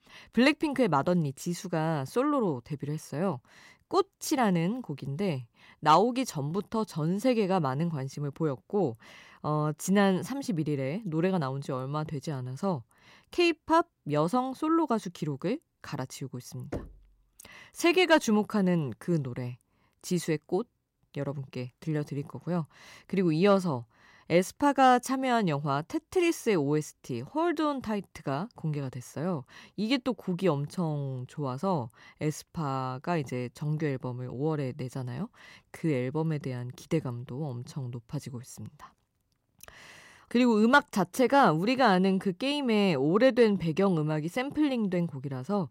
블랙핑크의 마돈니 지수가 솔로로 데뷔를 했어요. 꽃이라는 곡인데 나오기 전부터 전 세계가 많은 관심을 보였고 어, 지난 31일에 노래가 나온 지 얼마 되지 않아서 케이팝 여성 솔로 가수 기록을 갈아치우고 있습니다. 세계가 주목하는 그 노래 지수의 꽃 여러분께 들려 드릴 거고요. 그리고 이어서 에스파가 참여한 영화 테트리스의 OST 홀드 온 타이트가 공개가 됐어요. 이게 또 곡이 엄청 좋아서 에스파가 이제 정규 앨범을 5월에 내잖아요. 그 앨범에 대한 기대감도 엄청 높아지고 있습니다. 그리고 음악 자체가 우리가 아는 그 게임의 오래된 배경 음악이 샘플링된 곡이라서